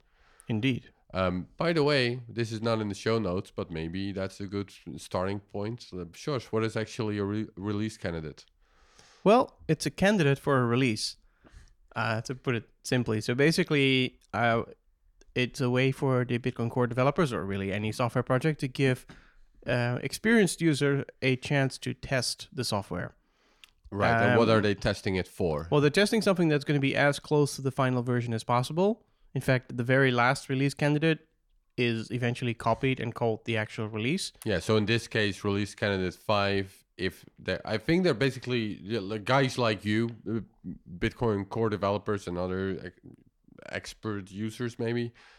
Indeed. Um, by the way, this is not in the show notes, but maybe that's a good starting point. Sure. What is actually a re- release candidate? Well, it's a candidate for a release, uh, to put it simply. So basically, uh, it's a way for the bitcoin core developers or really any software project to give uh, experienced user a chance to test the software right um, and what are they testing it for well they're testing something that's going to be as close to the final version as possible in fact the very last release candidate is eventually copied and called the actual release yeah so in this case release candidate 5 if they i think they're basically the guys like you bitcoin core developers and other expert users maybe